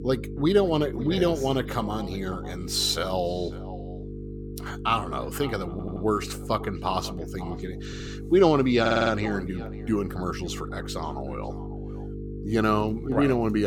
Like we don't wanna we yes. don't wanna come on here and sell I don't know, think of the worst fucking possible thing we can. We don't want to be on here and do doing commercials for Exxon Oil. You know, right. we don't want to be